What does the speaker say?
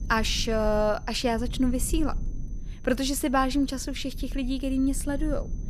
až, až já začnu vysílat. Protože si vážím času všech těch lidí, který mě sledují.